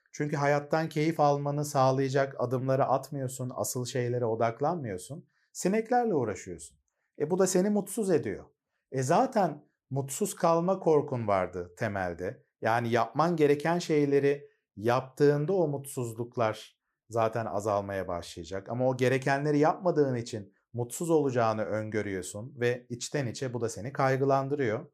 Çünkü hayattan keyif almanı sağlayacak adımları atmıyorsun, asıl şeylere odaklanmıyorsun. Sineklerle uğraşıyorsun. E bu da seni mutsuz ediyor. E zaten mutsuz kalma korkun vardı temelde. Yani yapman gereken şeyleri yaptığında o mutsuzluklar zaten azalmaya başlayacak. Ama o gerekenleri yapmadığın için mutsuz olacağını öngörüyorsun ve içten içe bu da seni kaygılandırıyor.